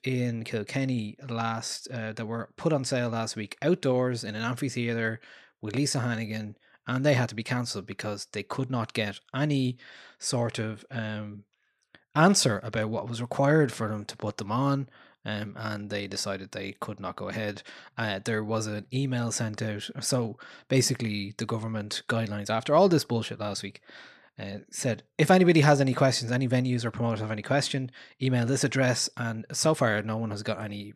in Kilkenny last uh, that were put on sale last week outdoors in an amphitheater with Lisa Hannigan, and they had to be cancelled because they could not get any sort of um, answer about what was required for them to put them on. Um, and they decided they could not go ahead. Uh, there was an email sent out. so basically the government guidelines, after all this bullshit last week, uh, said if anybody has any questions, any venues or promoters have any question, email this address. and so far, no one has got any